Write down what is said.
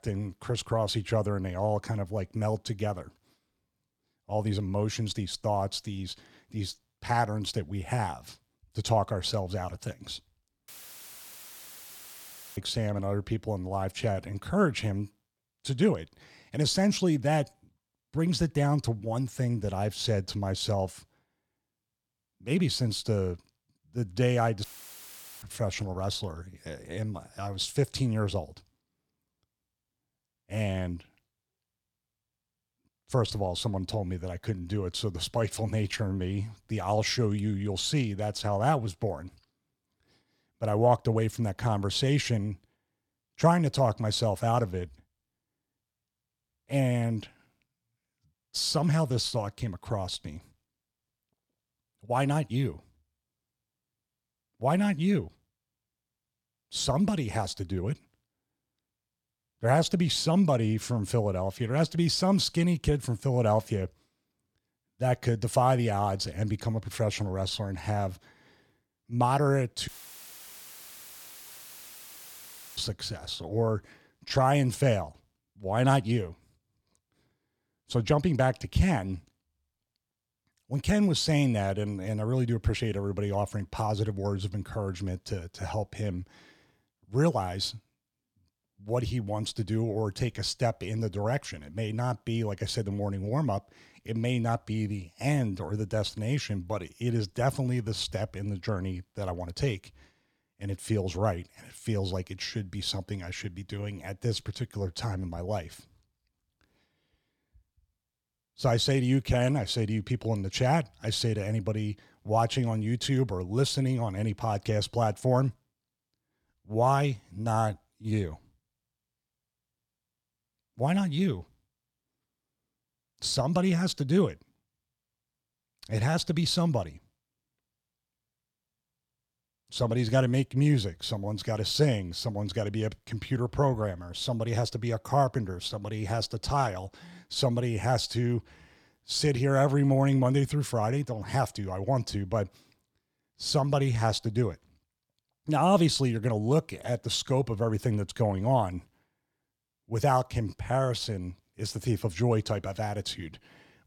and crisscross each other, and they all kind of like meld together all these emotions these thoughts these these patterns that we have to talk ourselves out of things like sam and other people in the live chat encourage him to do it and essentially that brings it down to one thing that i've said to myself maybe since the the day i decided professional wrestler and i was 15 years old and First of all, someone told me that I couldn't do it. So the spiteful nature in me, the I'll show you, you'll see, that's how that was born. But I walked away from that conversation, trying to talk myself out of it. And somehow this thought came across me. Why not you? Why not you? Somebody has to do it. There has to be somebody from Philadelphia. There has to be some skinny kid from Philadelphia that could defy the odds and become a professional wrestler and have moderate to little success or try and fail. Why not you? So, jumping back to Ken, when Ken was saying that, and, and I really do appreciate everybody offering positive words of encouragement to, to help him realize. What he wants to do or take a step in the direction. It may not be, like I said, the morning warm up, it may not be the end or the destination, but it is definitely the step in the journey that I want to take. And it feels right. And it feels like it should be something I should be doing at this particular time in my life. So I say to you, Ken, I say to you people in the chat, I say to anybody watching on YouTube or listening on any podcast platform, why not you? Why not you? Somebody has to do it. It has to be somebody. Somebody's got to make music. Someone's got to sing. Someone's got to be a computer programmer. Somebody has to be a carpenter. Somebody has to tile. Somebody has to sit here every morning, Monday through Friday. Don't have to. I want to, but somebody has to do it. Now, obviously, you're going to look at the scope of everything that's going on without comparison is the thief of joy type of attitude